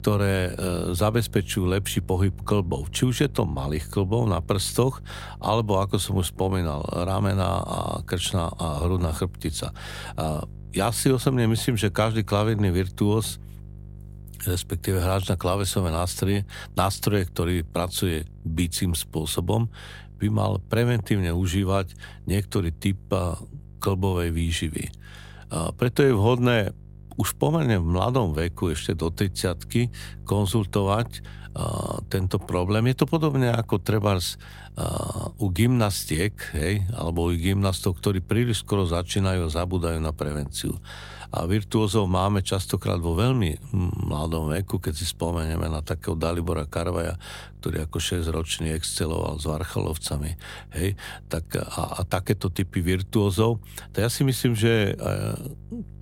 zabezpečujú lepší pohyb klbov. Či už je to malých klbov na prstoch, alebo ako som už spomínal, ramena a krčná a hrudná chrbtica. Ja si osobne myslím, že každý klavírny virtuos, respektíve hráč na klavesové nástroje, nástroje, ktorý pracuje bycím spôsobom, by mal preventívne užívať niektorý typ klbovej výživy. Preto je vhodné už pomerne v mladom veku, ešte do 30-ky, konzultovať a, tento problém. Je to podobne ako treba z, a, u gymnastiek, hej, alebo u gymnastov, ktorí príliš skoro začínajú a zabúdajú na prevenciu. A virtuózov máme častokrát vo veľmi mladom veku, keď si spomeneme na takého Dalibora Karvaja, ktorý ako 6-ročný exceloval s archolovcami, hej. Tak, a, a takéto typy virtuózov, tak ja si myslím, že... A,